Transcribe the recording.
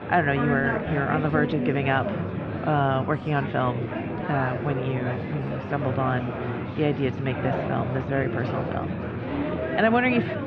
I don't know you were you're on the verge of giving up uh working on film uh, when you when you stumbled on the idea to make this film this very personal film. And I'm wondering if